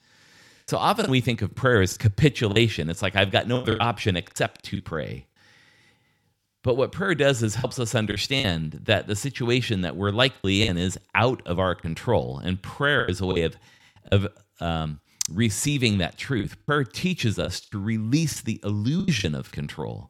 So often we think of prayer as capitulation. It's like, I've got no other option except to pray but what prayer does is helps us understand that the situation that we're likely in is out of our control and prayer is a way of, of um, receiving that truth prayer teaches us to release the illusion of control